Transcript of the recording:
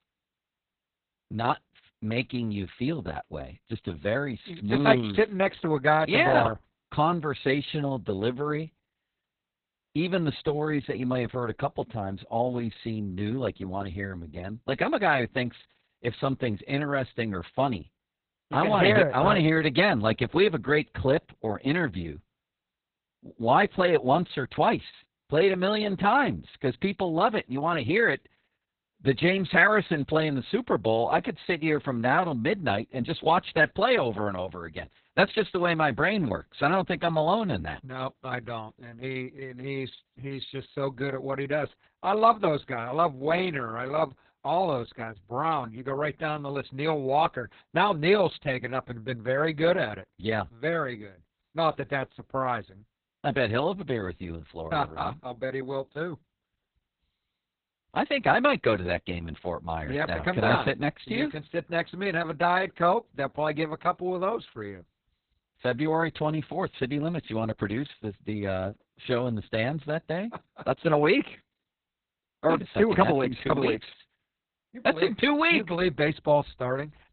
not f- making you feel that way. Just a very smooth, just like sitting next to a guy at yeah, the bar, conversational delivery. Even the stories that you may have heard a couple times always seem new. Like you want to hear them again. Like I'm a guy who thinks if something's interesting or funny, you I want. He- I want to hear it again. Like if we have a great clip or interview, why play it once or twice? Played a million times because people love it. and You want to hear it? The James Harrison play in the Super Bowl. I could sit here from now till midnight and just watch that play over and over again. That's just the way my brain works. I don't think I'm alone in that. No, nope, I don't. And he and he's he's just so good at what he does. I love those guys. I love Wayner. I love all those guys. Brown. You go right down the list. Neil Walker. Now Neil's taken up and been very good at it. Yeah, very good. Not that that's surprising. I bet he'll have a beer with you in Florida, Rob. Right? I'll bet he will too. I think I might go to that game in Fort Myers you have now. To come can down. I sit next to you? You can sit next to me and have a diet coke. They'll probably give a couple of those for you. February twenty fourth. City limits. You want to produce the the uh, show in the stands that day? That's in a week. or A couple That's of in weeks. Two couple of weeks. weeks. That's believe, in two weeks. You believe baseball's starting?